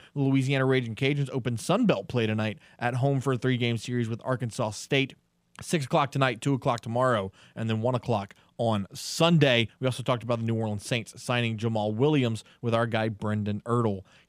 louisiana raging cajuns open sunbelt play tonight at home for a three-game series with arkansas state 6 o'clock tonight 2 o'clock tomorrow and then 1 o'clock on sunday we also talked about the new orleans saints signing jamal williams with our guy brendan ertle